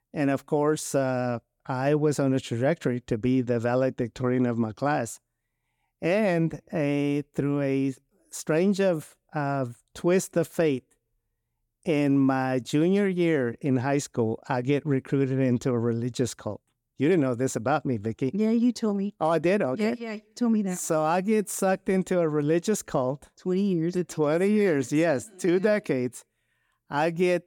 And of course, uh, I was on a trajectory to be the valedictorian of my class. And a, through a strange of, of twist of fate, in my junior year in high school, I get recruited into a religious cult. You didn't know this about me, Vicky. Yeah, you told me. Oh, I did. Okay. Yeah, yeah you told me that. So I get sucked into a religious cult. Twenty years. To 20, years. Twenty years, yes, mm-hmm. yes two yeah. decades. I get